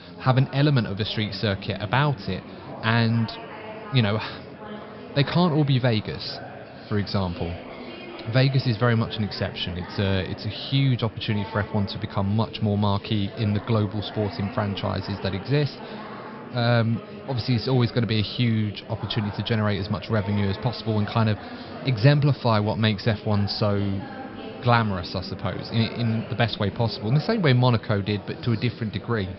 have an element of a street circuit about it. And you know, they can't all be Vegas. For example, Vegas is very much an exception. It's a it's a huge opportunity for F one to become much more marquee in the global sporting franchises that exist. Um, obviously, it's always going to be a huge opportunity to generate as much revenue as possible and kind of exemplify what makes F1 so glamorous I suppose in in the best way possible in the same way Monaco did but to a different degree